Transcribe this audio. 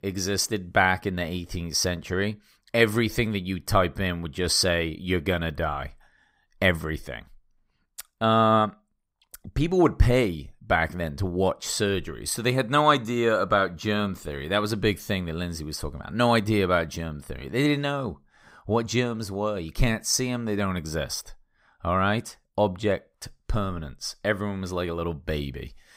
existed back in the 18th century, everything that you type in would just say, you're gonna die. Everything. Uh, people would pay back then to watch surgery. So they had no idea about germ theory. That was a big thing that Lindsay was talking about. No idea about germ theory. They didn't know what germs were. You can't see them, they don't exist. All right? Object permanence. Everyone was like a little baby.